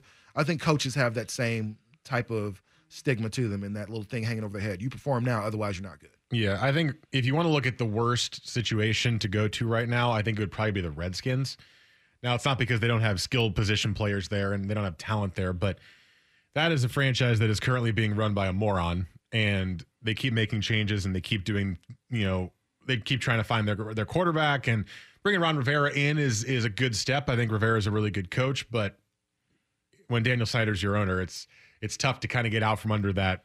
I think coaches have that same type of stigma to them and that little thing hanging over the head you perform now otherwise you're not good yeah i think if you want to look at the worst situation to go to right now i think it would probably be the redskins now it's not because they don't have skilled position players there and they don't have talent there but that is a franchise that is currently being run by a moron and they keep making changes and they keep doing you know they keep trying to find their their quarterback and bringing ron rivera in is is a good step i think rivera is a really good coach but when daniel siders your owner it's it's tough to kind of get out from under that